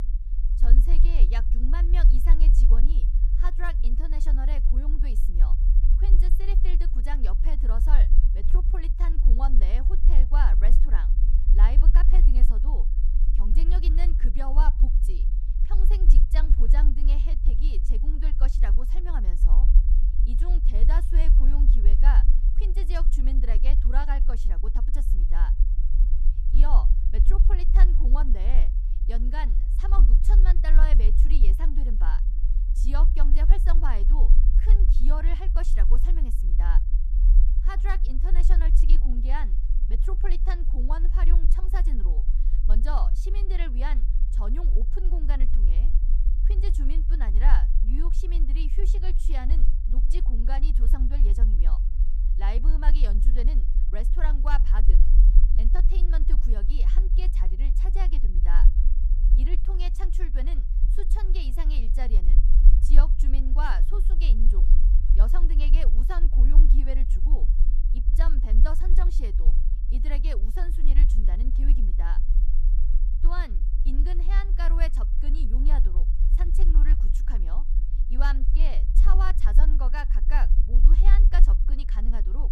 전 세계 약 6만 명 이상의 직원이 하드락 인터내셔널에 고용돼 있으며, 퀸즈 시리필드 구장 옆에 들어설 메트로폴리탄 공원 내 호텔과 레스토랑, 라이브 카페 등에서도 경쟁력 있는 급여와 복지, 평생 직장 보장 등의 혜택이 제공될 것이라고 설명하면서, 이중 대다수의 고용 기회가 퀸즈 지역 주민들에게 돌아갈 것이라고 덧붙였습니다. 이어, 메트로폴리탄 공원 내에 연간 3억 6천만 달러의 매출이 예상되는 바, 지역 경제 활성화에도 큰 기여를 할 것이라고 설명했습니다. 하드락 인터내셔널 측이 공개한 메트로폴리탄 공원 활용 청사진으로 먼저 시민들을 위한 전용 오픈 공간을 통해 퀸즈 주민뿐 아니라 뉴욕 시민들이 휴식을 취하는 녹지 공간이 조성될 예정이며 라이브 음악이 연주되는 레스토랑과 바등 엔터테인먼트 구역이 함께 자리를 차지하게 됩니다. 이를 통해 창출되는 수천 개 이상의 일자리에는 지역 주민과 소수계 인종, 여성 등에게 우선 고용 기회를 주고 입점 밴더 선정 시에도 이들에게 우선순위를 준다는 계획입니다. 또한 인근 해안가로의 접근이 용이하도록 산책로를 구축하며 이와 함께 차와 자전거가 각각 모두 해안가 접근이